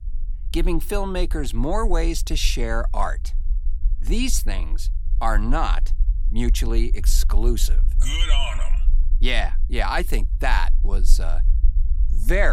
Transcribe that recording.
Giving filmmakers more ways to share art. These things are not mutually exclusive. Good on them. Yeah, yeah, I think that was uh,